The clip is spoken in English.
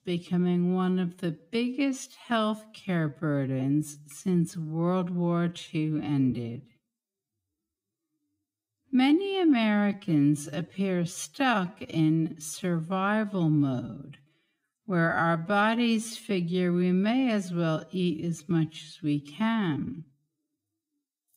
becoming one of the biggest health care burdens since World War II ended. Many Americans appear stuck in survival mode. Where our bodies figure we may as well eat as much as we can.